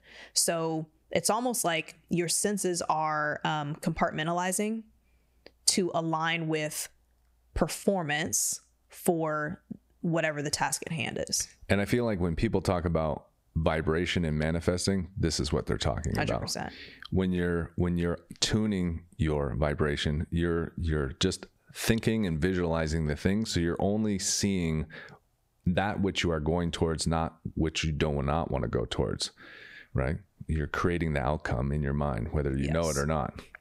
so it's almost like your senses are um, compartmentalizing to align with performance for whatever the task at hand is and i feel like when people talk about vibration and manifesting this is what they're talking 100%. about when you're when you're tuning your vibration you're you're just thinking and visualizing the thing so you're only seeing that which you are going towards, not which you don't want to go towards, right? You're creating the outcome in your mind, whether you yes. know it or not.